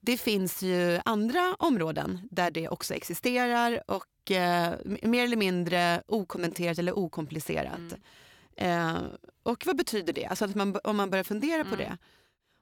det finns ju andra områden där det också existerar och eh, mer eller mindre okommenterat eller okomplicerat. Mm. Eh, och vad betyder det? Alltså att man, om man börjar fundera mm. på det.